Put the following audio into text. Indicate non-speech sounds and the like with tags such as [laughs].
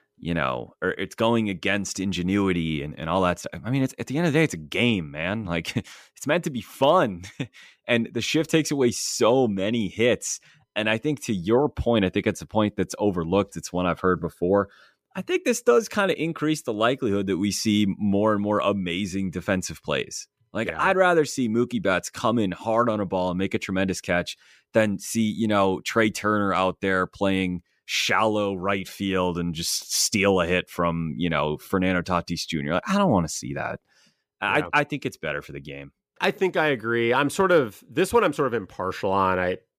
you know, or it's going against ingenuity and, and all that stuff. I mean, it's at the end of the day, it's a game, man. Like it's meant to be fun. [laughs] and the shift takes away so many hits. And I think to your point, I think it's a point that's overlooked. It's one I've heard before. I think this does kind of increase the likelihood that we see more and more amazing defensive plays. Like yeah. I'd rather see Mookie Betts come in hard on a ball and make a tremendous catch than see you know Trey Turner out there playing shallow right field and just steal a hit from you know Fernando Tatis Jr. Like, I don't want to see that. Yeah. I, I think it's better for the game. I think I agree. I'm sort of this one. I'm sort of impartial on. I